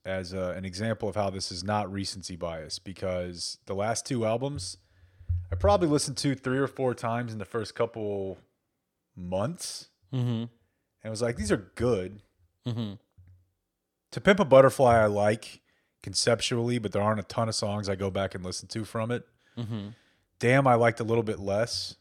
as a, an example of how this is not recency bias because the last two albums, I probably listened to three or four times in the first couple months. Mm-hmm. And I was like, these are good. Mm-hmm. To Pimp a Butterfly, I like conceptually, but there aren't a ton of songs I go back and listen to from it. Mm-hmm. Damn, I liked a little bit less.